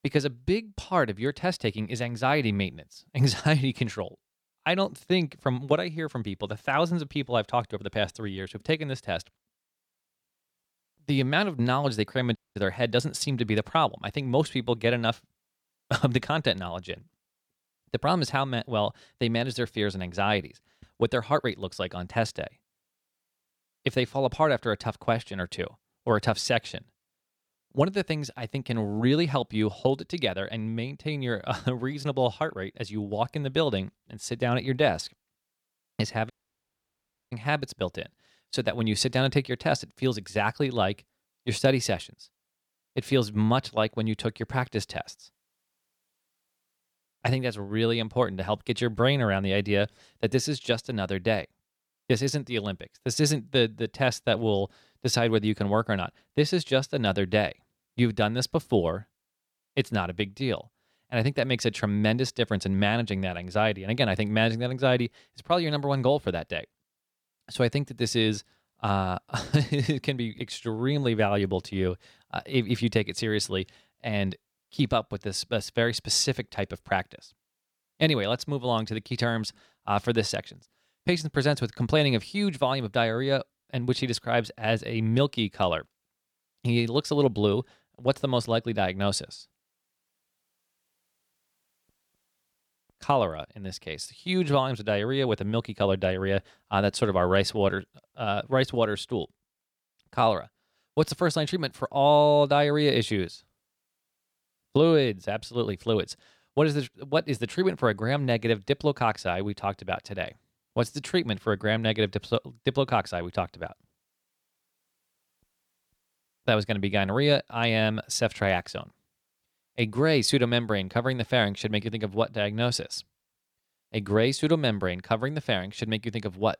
because a big part of your test taking is anxiety maintenance anxiety control I don't think, from what I hear from people, the thousands of people I've talked to over the past three years who've taken this test, the amount of knowledge they cram into their head doesn't seem to be the problem. I think most people get enough of the content knowledge in. The problem is how well they manage their fears and anxieties, what their heart rate looks like on test day. If they fall apart after a tough question or two or a tough section, one of the things I think can really help you hold it together and maintain your uh, reasonable heart rate as you walk in the building and sit down at your desk is having habits built in so that when you sit down and take your test, it feels exactly like your study sessions. It feels much like when you took your practice tests. I think that's really important to help get your brain around the idea that this is just another day. This isn't the Olympics, this isn't the, the test that will decide whether you can work or not. This is just another day. You've done this before; it's not a big deal, and I think that makes a tremendous difference in managing that anxiety. And again, I think managing that anxiety is probably your number one goal for that day. So I think that this is uh, can be extremely valuable to you uh, if you take it seriously and keep up with this very specific type of practice. Anyway, let's move along to the key terms uh, for this section. Patient presents with complaining of huge volume of diarrhea, and which he describes as a milky color. He looks a little blue. What's the most likely diagnosis? Cholera in this case. Huge volumes of diarrhea with a milky-colored diarrhea. Uh, that's sort of our rice water, uh, rice water stool. Cholera. What's the first-line treatment for all diarrhea issues? Fluids. Absolutely, fluids. What is the What is the treatment for a gram-negative diplococci we talked about today? What's the treatment for a gram-negative diplo- diplococci we talked about? That was going to be gonorrhea. I am ceftriaxone. A gray pseudomembrane covering the pharynx should make you think of what diagnosis? A gray pseudomembrane covering the pharynx should make you think of what